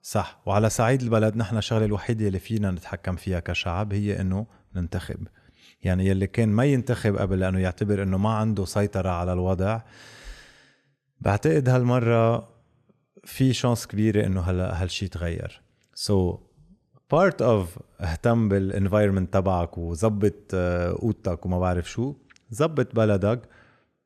صح، وعلى صعيد البلد نحن الشغلة الوحيدة اللي فينا نتحكم فيها كشعب هي إنه ننتخب. يعني يلي كان ما ينتخب قبل لأنه يعتبر إنه ما عنده سيطرة على الوضع. بعتقد هالمرة في شانس كبيره انه هلا هالشيء تغير سو بارت اوف اهتم بالانفايرمنت تبعك وظبط اوضتك وما بعرف شو ظبط بلدك